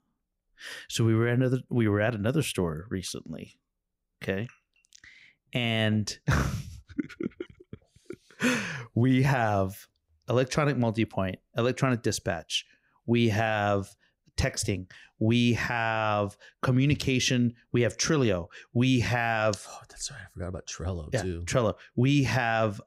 so we were another we were at another store recently okay and we have electronic multipoint, electronic dispatch. We have texting. We have communication. We have Trilio. We have. Oh, that's right! I forgot about Trello too. Yeah, Trello. We have,